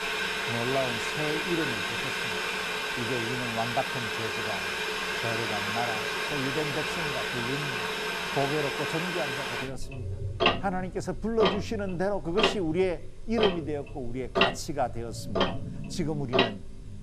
놀라운 새 이름을 주셨습니다. 이제 우리는 왕 같은 제사장 거룩한 나라 소유된 백성이라 불립니다. 보배롭고 존귀한 자가 되었습니다. 하나님께서 불러주시는 대로 그것이 우리의 이름이 되었고 우리의 가치가 되었습니다. 지금 우리는